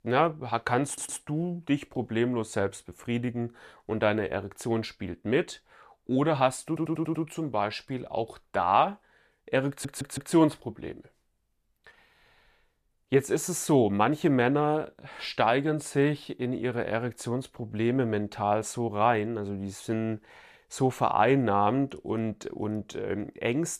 Ja, kannst du dich problemlos selbst befriedigen und deine Erektion spielt mit? Oder hast du zum Beispiel auch da Erektionsprobleme? Jetzt ist es so, manche Männer steigern sich in ihre Erektionsprobleme mental so rein, also die sind... So vereinnahmend und, und äh,